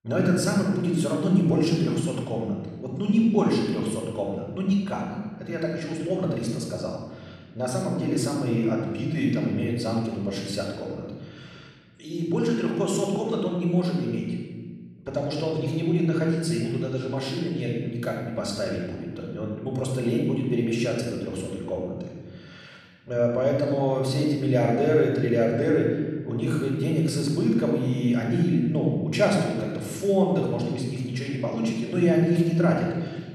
Но этот замок будет все равно не больше 300 комнат. Вот ну не больше 300 комнат. Ну никак. Это я так еще условно 300 сказал. На самом деле самые отбитые там имеют замки ну по 60 комнат. И больше 300 комнат он не может иметь. Потому что он в них не будет находиться. Ему туда даже машины не, никак не поставить будет. Он, ему просто лень будет перемещаться до 300 комнаты. Поэтому все эти миллиардеры, триллиардеры у них денег с избытком, и они ну, участвуют как-то в фондах, может, вы с них ничего не получите, но и они их не тратят.